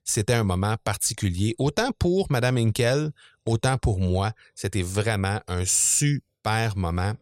c'était un moment particulier. Autant pour Madame Enkel, autant pour moi, c'était vraiment un su moment